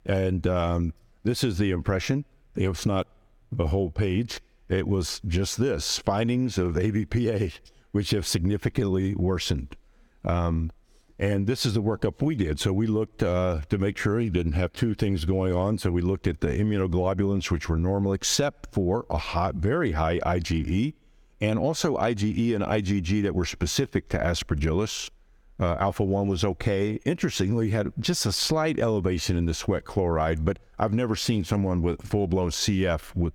and um, this is the impression. It's not the whole page, it was just this findings of ABPA. Which have significantly worsened, um, and this is the workup we did. So we looked uh, to make sure he didn't have two things going on. So we looked at the immunoglobulins, which were normal except for a hot, very high IgE, and also IgE and IgG that were specific to Aspergillus. Uh, Alpha one was okay. Interestingly, he had just a slight elevation in the sweat chloride, but I've never seen someone with full-blown CF